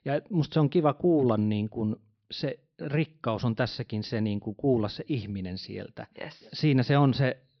ja musta se on kiva kuulla, niin kuin se rikkaus on tässäkin se niin kuin kuulla se ihminen sieltä. Yes. Siinä se on se